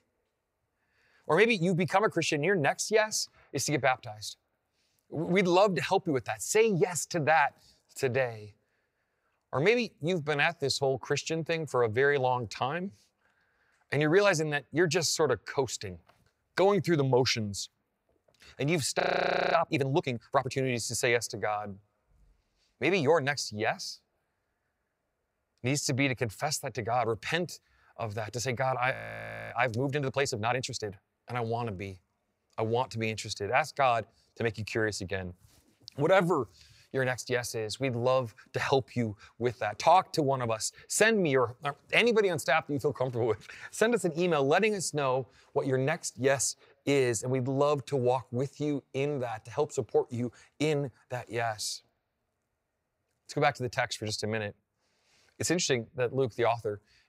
Or maybe you become a Christian, and your next yes is to get baptized. We'd love to help you with that. Say yes to that today. Or maybe you've been at this whole Christian thing for a very long time, and you're realizing that you're just sort of coasting, going through the motions, and you've stopped even looking for opportunities to say yes to God. Maybe your next yes needs to be to confess that to God, repent of that, to say, God, I, I've moved into the place of not interested, and I want to be. I want to be interested. Ask God to make you curious again. Whatever your next yes is, we'd love to help you with that. Talk to one of us. Send me or anybody on staff that you feel comfortable with. Send us an email letting us know what your next yes is. And we'd love to walk with you in that, to help support you in that yes. Let's go back to the text for just a minute. It's interesting that Luke, the author,